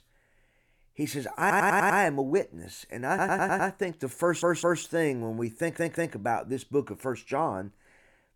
he says i am a witness and i think the first thing when we think about this book of first john